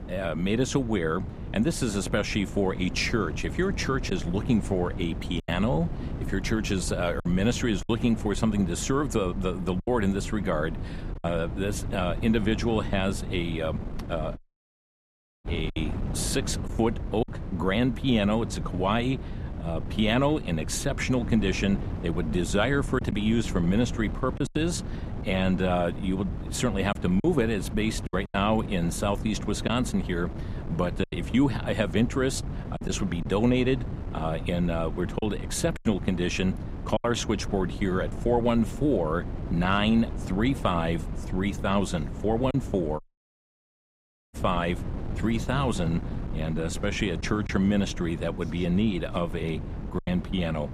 made us aware, and this is especially for a church. If your church is looking for a piano, if your church is, uh, or ministry is looking for something to serve the the, the Lord in this regard, uh, this uh, individual has a uh, uh, uh, a six-foot oak grand piano. it's a kawai uh, piano in exceptional condition. they would desire for it to be used for ministry purposes, and uh, you would certainly have to move it. it's based right now in southeast wisconsin here, but uh, if you ha- have interest, uh, this would be donated uh, in uh, we're told exceptional condition. call our switchboard here at 414 935 five three thousand, 3000 and especially a church or ministry that would be in need of a grand piano